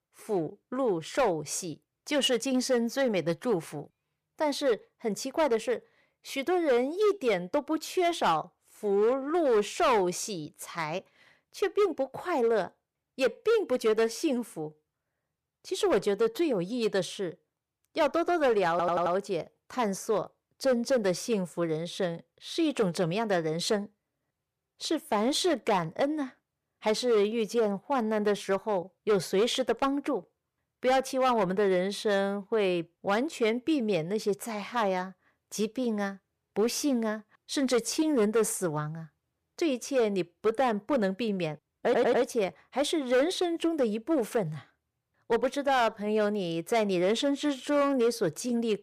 福禄寿喜就是今生最美的祝福，但是很奇怪的是，许多人一点都不缺少。福禄寿喜财，却并不快乐，也并不觉得幸福。其实，我觉得最有意义的是，要多多的了解、探索真正的幸福人生是一种怎么样的人生？是凡事感恩呢、啊，还是遇见患难的时候有随时的帮助？不要期望我们的人生会完全避免那些灾害啊、疾病啊、不幸啊。甚至亲人的死亡啊，这一切你不但不能避免，而且还是人生中的一部分呐、啊。我不知道朋友，你在你人生之中，你所经历